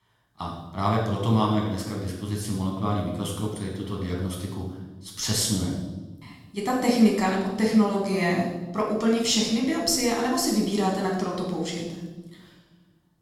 A právě proto máme dneska k dispozici molekulární mikroskop, který tuto diagnostiku zpřesňuje. Je ta technika nebo technologie pro úplně všechny biopsie, anebo si vybíráte, na kterou to použijete?